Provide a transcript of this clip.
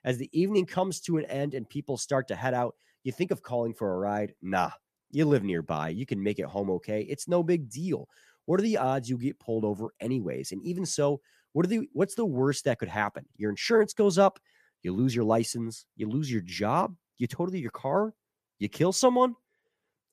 as the evening comes to an end and people start to head out you think of calling for a ride nah you live nearby you can make it home okay it's no big deal what are the odds you get pulled over anyways and even so what are the what's the worst that could happen? Your insurance goes up, you lose your license, you lose your job, you totally your car, you kill someone?